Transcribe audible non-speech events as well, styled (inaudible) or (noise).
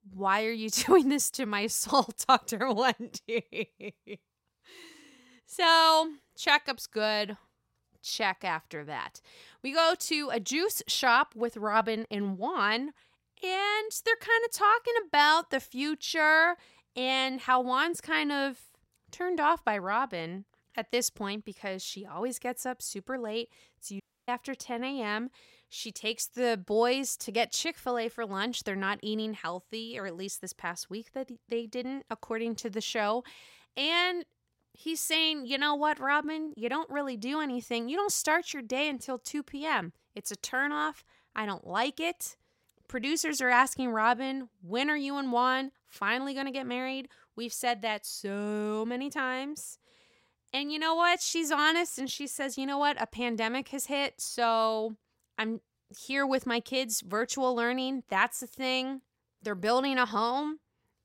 why are you doing this to my soul, Dr. Wendy? (laughs) so, checkup's good. Check after that. We go to a juice shop with Robin and Juan, and they're kind of talking about the future and how Juan's kind of. Turned off by Robin at this point because she always gets up super late. It's usually after 10 a.m. She takes the boys to get Chick fil A for lunch. They're not eating healthy, or at least this past week that they didn't, according to the show. And he's saying, You know what, Robin? You don't really do anything. You don't start your day until 2 p.m. It's a turn off. I don't like it. Producers are asking Robin, When are you and Juan finally going to get married? We've said that so many times. And you know what? She's honest and she says, you know what? A pandemic has hit. So I'm here with my kids, virtual learning. That's the thing. They're building a home.